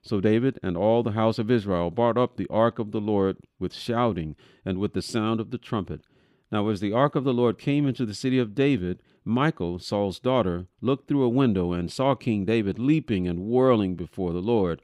So David and all the house of Israel brought up the ark of the Lord with shouting and with the sound of the trumpet. Now as the ark of the Lord came into the city of David, Michael, Saul's daughter, looked through a window and saw King David leaping and whirling before the Lord,